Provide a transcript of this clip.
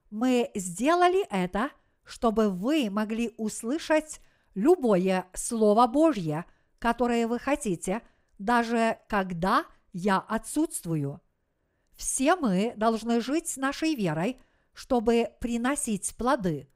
Мы сделали это, чтобы вы могли услышать любое Слово Божье, которое вы хотите, даже когда я отсутствую. Все мы должны жить с нашей верой, чтобы приносить плоды.